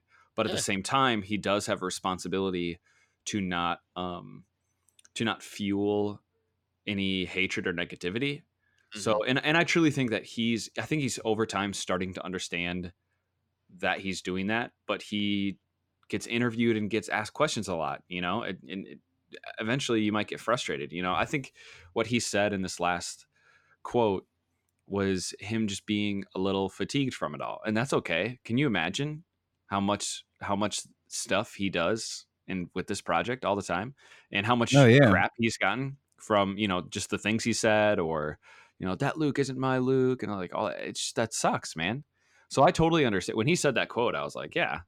But yeah. at the same time, he does have a responsibility to not um, to not fuel any hatred or negativity. So, and and I truly think that he's. I think he's over time starting to understand that he's doing that, but he gets interviewed and gets asked questions a lot. You know, and, and it, eventually you might get frustrated. You know, I think what he said in this last quote was him just being a little fatigued from it all, and that's okay. Can you imagine how much how much stuff he does and with this project all the time, and how much oh, yeah. crap he's gotten from you know just the things he said or. You know that Luke isn't my Luke, and I'm like, oh, it's just, that sucks, man. So I totally understand when he said that quote. I was like, yeah,